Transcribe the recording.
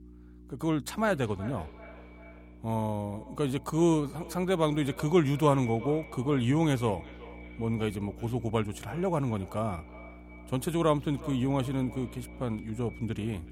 그러니까 그걸 참아야 되거든요. 어, 그니까 이제 그 상대방도 이제 그걸 유도하는 거고 그걸 이용해서 뭔가 이제 뭐 고소고발 조치를 하려고 하는 거니까 전체적으로 아무튼 그 이용하시는 그 게시판 유저분들이